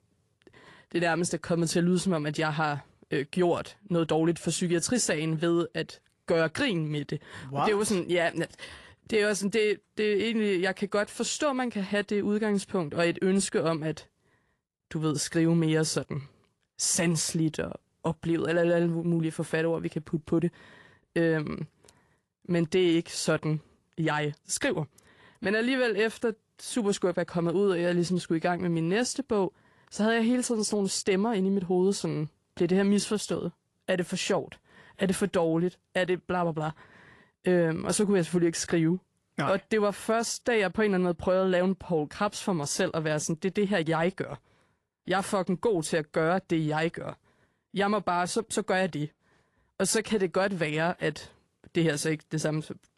det nærmest er kommet til at lyde som om, at jeg har øh, gjort noget dårligt for psykiatrisagen ved at gøre grin med det. Og det er jo sådan... Ja, det er jo sådan, det, det er egentlig, jeg kan godt forstå, at man kan have det udgangspunkt og et ønske om, at du ved, skrive mere sådan sansligt og oplevet, eller alle mulige forfatterord, vi kan putte på det. Øhm, men det er ikke sådan, jeg skriver. Men alligevel efter Superskub er kommet ud, og jeg ligesom skulle i gang med min næste bog, så havde jeg hele tiden sådan nogle stemmer inde i mit hoved, sådan, blev det her misforstået? Er det for sjovt? Er det for dårligt? Er det bla bla bla? Øhm, og så kunne jeg selvfølgelig ikke skrive. Nej. Og det var først, da jeg på en eller anden måde prøvede at lave en Paul Krabs for mig selv, og være sådan, det er det her, jeg gør. Jeg er fucking god til at gøre det, jeg gør. Jeg må bare, så, så gør jeg det. Og så kan det godt være, at det her er så ikke det samme.